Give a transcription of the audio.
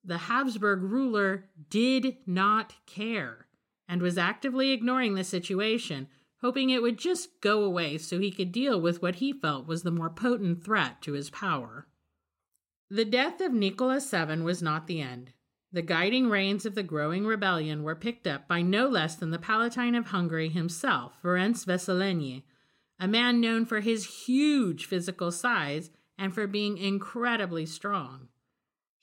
The Habsburg ruler did not care and was actively ignoring the situation, hoping it would just go away so he could deal with what he felt was the more potent threat to his power. The death of Nicholas VII was not the end. The guiding reins of the growing rebellion were picked up by no less than the Palatine of Hungary himself, Ferenc Veselenyi a man known for his huge physical size and for being incredibly strong.